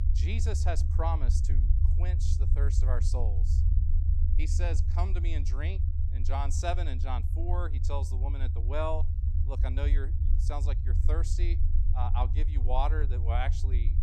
Jesus has promised to. Quench the thirst of our souls," he says. "Come to me and drink." In John seven and John four, he tells the woman at the well, "Look, I know you're. Sounds like you're thirsty. Uh, I'll give you water that will actually